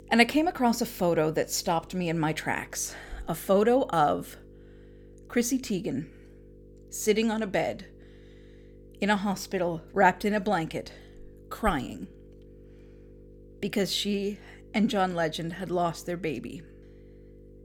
And I came across a photo that stopped me in my tracks a photo of Chrissy Teigen sitting on a bed in a hospital, wrapped in a blanket, crying because she and John Legend had lost their baby.